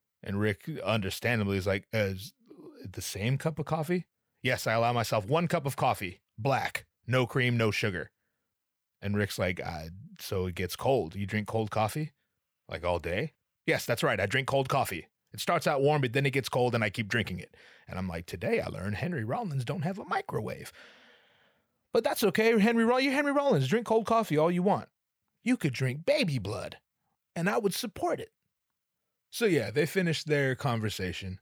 And Rick, understandably, is like, As the same cup of coffee? Yes, I allow myself one cup of coffee. Black, no cream, no sugar. And Rick's like, uh, so it gets cold. You drink cold coffee like all day? Yes, that's right. I drink cold coffee. It starts out warm, but then it gets cold and I keep drinking it. And I'm like, today I learned Henry Rollins don't have a microwave. But that's okay. Henry Rollins, you're Henry Rollins. Drink cold coffee all you want. You could drink baby blood and I would support it. So yeah, they finished their conversation